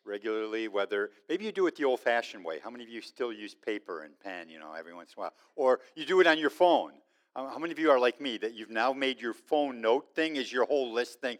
regularly, whether maybe you do it the old fashioned way. How many of you still use paper and pen, you know, every once in a while? Or you do it on your phone how many of you are like me that you've now made your phone note thing as your whole list thing